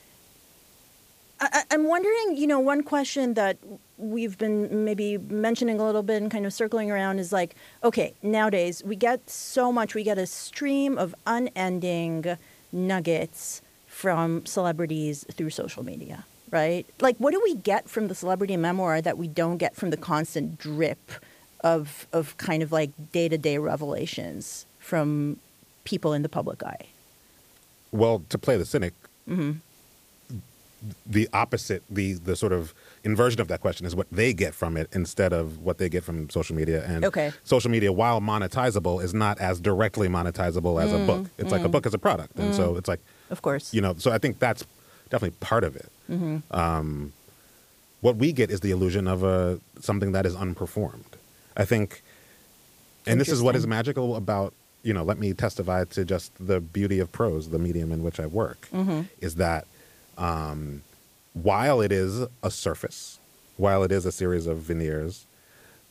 I, I'm wondering, you know, one question that we've been maybe mentioning a little bit and kind of circling around is like, okay, nowadays we get so much. We get a stream of unending nuggets from celebrities through social media, right? Like, what do we get from the celebrity memoir that we don't get from the constant drip of of kind of like day to day revelations from people in the public eye? Well, to play the cynic. Mm-hmm. The opposite, the the sort of inversion of that question, is what they get from it instead of what they get from social media. And okay. social media, while monetizable, is not as directly monetizable as mm, a book. It's mm, like a book is a product, and mm, so it's like, of course, you know. So I think that's definitely part of it. Mm-hmm. Um, what we get is the illusion of a something that is unperformed. I think, and this is what is magical about, you know, let me testify to just the beauty of prose, the medium in which I work, mm-hmm. is that. Um, while it is a surface, while it is a series of veneers,